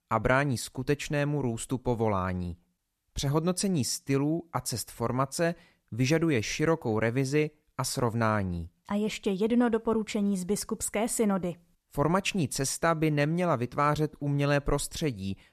a brání skutečnému růstu povolání. Přehodnocení stylů a cest formace vyžaduje širokou revizi a srovnání. A ještě jedno doporučení z biskupské synody. Formační cesta by neměla vytvářet umělé prostředí